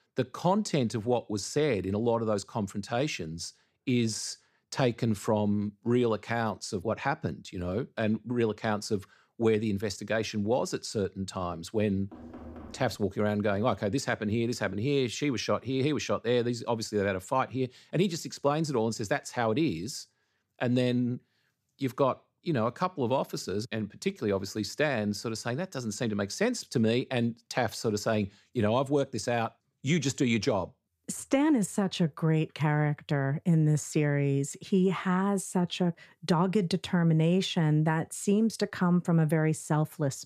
the content of what was said in a lot of those confrontations is taken from real accounts of what happened, you know, and real accounts of where the investigation was at certain times when Taft's walking around going, okay, this happened here, this happened here, she was shot here, he was shot there. These obviously they had a fight here. And he just explains it all and says, That's how it is. And then you've got you know, a couple of officers, and particularly obviously Stan sort of saying, that doesn't seem to make sense to me. And Taft sort of saying, you know, I've worked this out. You just do your job. Stan is such a great character in this series. He has such a dogged determination that seems to come from a very selfless